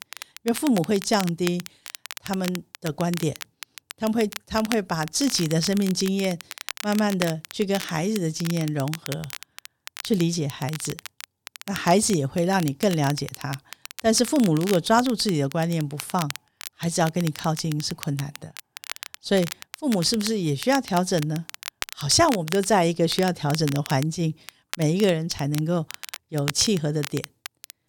，因为父母会降低他们的观点，他们会他们会把自己的生命经验。慢慢的去跟孩子的经验融合，去理解孩子，那孩子也会让你更了解他。但是父母如果抓住自己的观念不放，孩子要跟你靠近是困难的。所以父母是不是也需要调整呢？好像我们都在一个需要调整的环境，每一个人才能够有契合的点